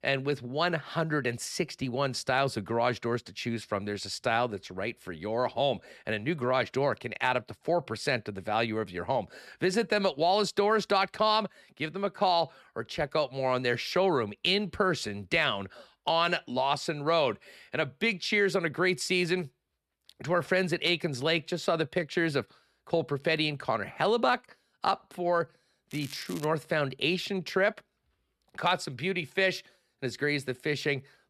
And with 161 styles of garage doors to choose from, there's a style that's right for your home. And a new garage door can add up to 4% of to the value of your home. Visit them at wallacedoors.com, give them a call, or check out more on their showroom in person down on Lawson Road. And a big cheers on a great season to our friends at Aiken's Lake. Just saw the pictures of Cole Perfetti and Connor Hellebuck up for the True North Foundation trip. Caught some beauty fish as great as the fishing,